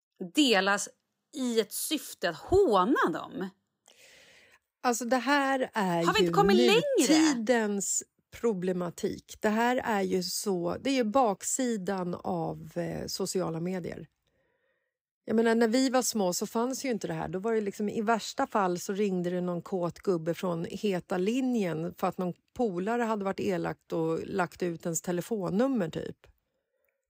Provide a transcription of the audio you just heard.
delas i ett syfte att håna dem. Alltså det här är Har vi inte ju nutidens problematik. Det här är ju så, det är ju baksidan av sociala medier. Jag menar, när vi var små så fanns ju inte det här. Då var det liksom, I värsta fall så ringde det någon kåt gubbe från Heta linjen för att någon polare hade varit elakt och lagt ut ens telefonnummer. typ.